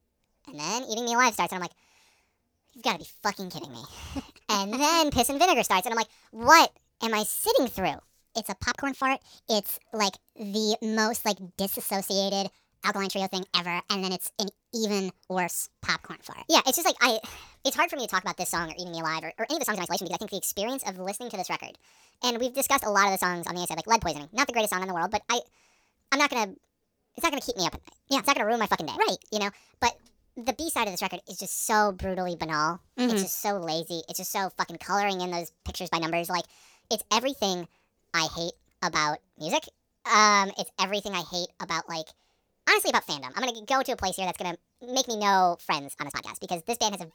and then eating me alive starts and i'm like you've got to be fucking kidding me and then piss and vinegar starts and i'm like what am i sitting through it's a popcorn fart it's like the most like disassociated alkaline trio thing ever and then it's an even worse Popcorn fart. Yeah, it's just like I, it's hard for me to talk about this song or Eating Me Alive or, or any of the songs in isolation because I think the experience of listening to this record, and we've discussed a lot of the songs on the A side, like Lead Poisoning, not the greatest song in the world, but I, I'm not gonna, it's not gonna keep me up at night. Yeah, it's not gonna ruin my fucking day. Right. You know, but the B side of this record is just so brutally banal. Mm-hmm. It's just so lazy. It's just so fucking coloring in those pictures by numbers. Like, it's everything I hate about music. Um, it's everything I hate about like, honestly, about fandom. I'm gonna go to a place here that's gonna make me no friends on this podcast because this band has a